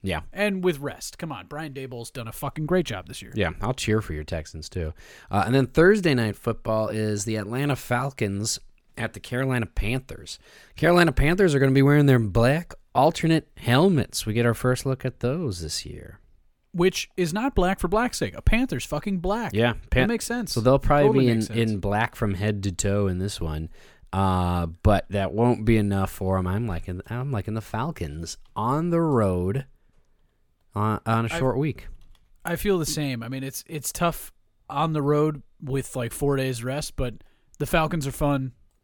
Yeah. And with rest, come on, Brian Dable's done a fucking great job this year. Yeah, I'll cheer for your Texans too. Uh, and then Thursday night football is the Atlanta Falcons at the Carolina Panthers. Carolina Panthers are going to be wearing their black alternate helmets. We get our first look at those this year. Which is not black for black's sake. A panther's fucking black. Yeah, pan- that makes sense. So they'll probably totally be in, in black from head to toe in this one, uh, but that won't be enough for them. I'm like, I'm liking the Falcons on the road, on, on a short I, week. I feel the same. I mean, it's it's tough on the road with like four days rest, but the Falcons are fun.